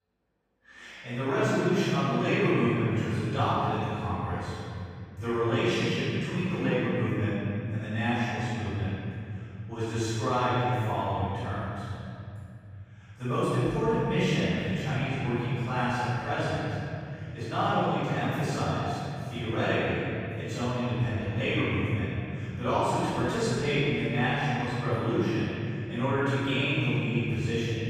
In the resolution on the labor movement, which was adopted at the Congress, the relationship between the labor movement and the nationalist movement was described in the following terms The most important mission of the Chinese working class at present is not only to emphasize Theoretically, its own independent labor movement, but also to participate in the nationalist revolution in order to gain the leading position.